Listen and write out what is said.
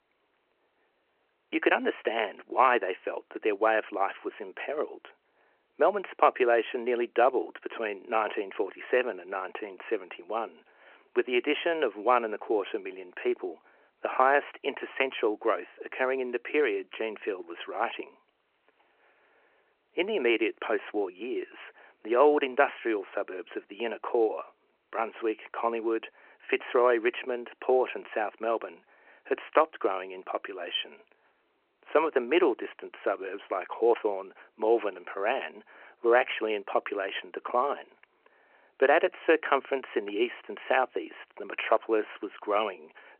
could understand why they felt that their way of life was imperiled. Melbourne's population nearly doubled between 1947 and 1971, with the addition of one and a quarter million people. The highest interstitial growth occurring in the period Genefield was writing. In the immediate post-war years, the old industrial suburbs of the inner core—Brunswick, Collingwood, Fitzroy, Richmond, Port, and South Melbourne—had stopped growing in population. Some of the middle-distance suburbs, like Hawthorne, Malvern, and Perran, were actually in population decline. But at its circumference in the east and southeast, the metropolis was growing